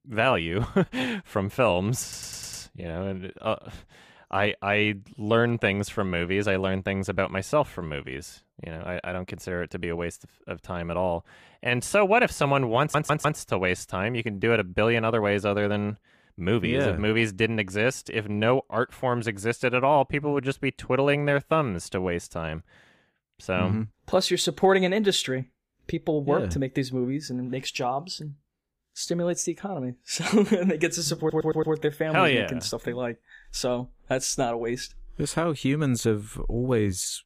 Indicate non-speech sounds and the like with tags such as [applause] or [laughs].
value [laughs] from films, you know, and. Uh, I, I learn things from movies. i learn things about myself from movies. You know, i, I don't consider it to be a waste of, of time at all. and so what if someone wants to waste time? you can do it a billion other ways other than movies. Yeah. if movies didn't exist, if no art forms existed at all, people would just be twiddling their thumbs to waste time. so mm-hmm. plus you're supporting an industry. people work yeah. to make these movies and it makes jobs and stimulates the economy. So [laughs] and they get to support their family and yeah. stuff they like. so that's not a waste. That's how humans have always